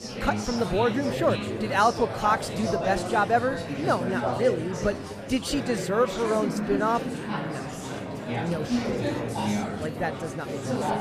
cut from the boardroom? Sure. Did Alqua Cox do the best job ever? No, not really. But did she deserve her own spin off? No, no, she did not. Like that does not make any